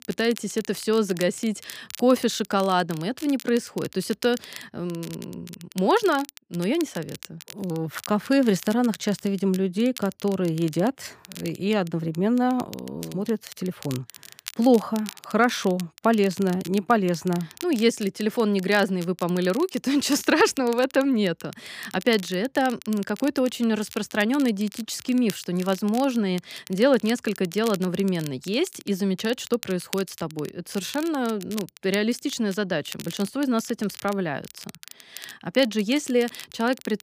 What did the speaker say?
пытаетесь это все загасить кофе с шоколадом. И этого не происходит. То есть это можно, но я не советую. В кафе, в ресторанах часто видим людей, которые едят и одновременно смотрят в телефон. Плохо, хорошо, полезно, не полезно. Ну, если телефон не грязный, вы помыли руки, то ничего страшного в этом нет. Опять же, это какой-то очень распространенный диетический миф, что невозможно делать несколько дел одновременно. Есть и замечать, что происходит с тобой. Это совершенно ну, реалистичная задача. Большинство из нас с этим справляются. Опять же, если человек